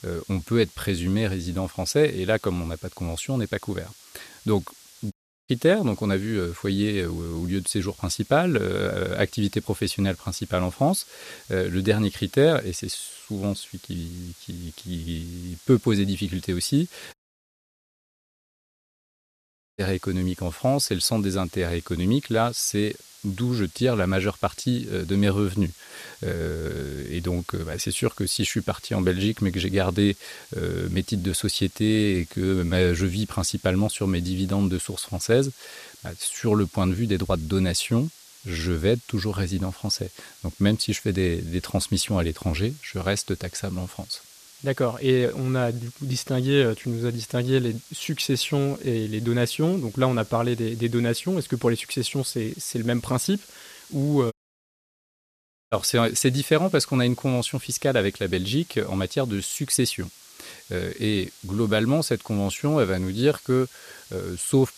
on peut être présumé résident français et là comme on n'a pas de convention on n'est pas couvert donc dernier critère donc on a vu foyer euh, au lieu de séjour principal euh, activité professionnelle principale en france euh, le dernier critère et c'est souvent celui qui, qui, qui peut poser difficulté aussi euh, intérêts économiques en france et le centre des intérêts économiques là c'est d'où je tire la majeure partie de mes revenus. Euh, et donc, bah, c'est sûr que si je suis parti en Belgique, mais que j'ai gardé euh, mes titres de société et que bah, je vis principalement sur mes dividendes de sources françaises, bah, sur le point de vue des droits de donation, je vais être toujours résident français. Donc, même si je fais des, des transmissions à l'étranger, je reste taxable en France. D'accord. Et on a du coup distingué, tu nous as distingué les successions et les donations. Donc là, on a parlé des, des donations. Est-ce que pour les successions, c'est, c'est le même principe ou, euh, Alors, c'est, c'est différent parce qu'on a une convention fiscale avec la Belgique en matière de succession. Euh, et globalement, cette convention, elle va nous dire que, euh, sauf